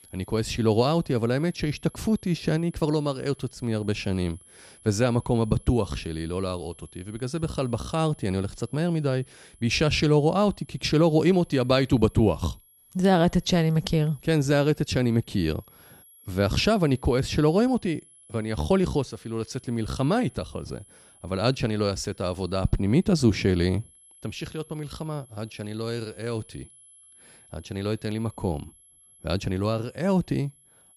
אני כועס שהיא לא רואה אותי, אבל האמת שההשתקפות היא שאני כבר לא מראה את עצמי הרבה שנים. וזה המקום הבטוח שלי, לא להראות אותי. ובגלל זה בכלל בחרתי, אני הולך קצת מהר מדי, באישה שלא רואה אותי, כי כשלא רואים אותי, הבית הוא בטוח. זה הרטט שאני מכיר. כן, זה הרטט שאני מכיר. ועכשיו אני כועס שלא רואים אותי, ואני יכול לכעוס אפילו לצאת למלחמה איתך על זה, אבל עד שאני לא אעשה את העבודה הפנימית הזו שלי, תמשיך להיות במלחמה, עד שאני לא אראה אותי. עד שאני לא אתן לי מקום, ועד שאני לא אראה אותי,